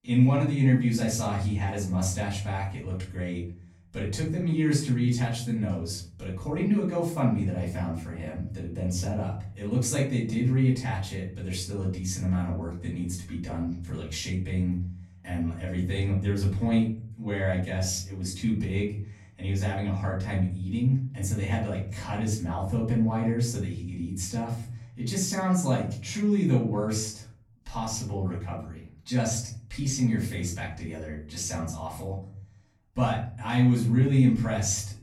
in one of the interviews i saw he had his mustache back it looked great but it took them years to reattach the nose but according to a gofundme that i found for him that had been set up it looks like they did reattach it but there's still a decent amount of work that needs to be done for like shaping and everything there's a point where I guess it was too big and he was having a hard time eating. And so they had to like cut his mouth open wider so that he could eat stuff. It just sounds like truly the worst possible recovery. Just piecing your face back together just sounds awful. But I was really impressed